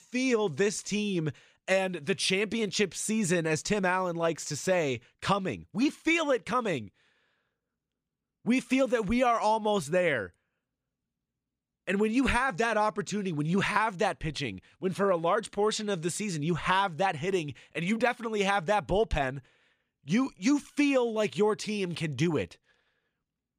feel this team and the championship season as tim allen likes to say coming we feel it coming we feel that we are almost there and when you have that opportunity when you have that pitching when for a large portion of the season you have that hitting and you definitely have that bullpen you, you feel like your team can do it